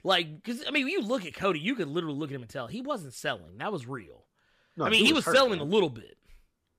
like because I mean when you look at Cody, you could literally look at him and tell he wasn't selling. That was real. No, I mean he, he was, was selling him. a little bit